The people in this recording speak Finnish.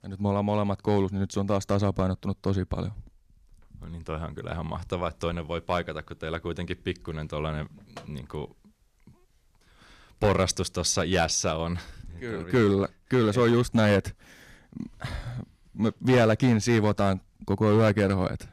Ja nyt me ollaan molemmat koulussa, niin nyt se on taas tasapainottunut tosi paljon. No niin, toihan kyllä ihan mahtavaa, että toinen voi paikata, kun teillä kuitenkin pikkuinen tuollainen niin porrastus tuossa jässä on. Kyllä, kyllä, kyllä, se on just näin, että me vieläkin siivotaan koko yökerho, että,